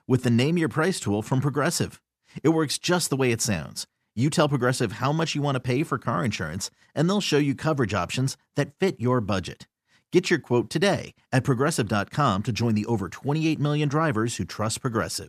with the Name Your Price tool from Progressive. It works just the way it sounds. You tell Progressive how much you want to pay for car insurance, and they'll show you coverage options that fit your budget. Get your quote today at progressive.com to join the over 28 million drivers who trust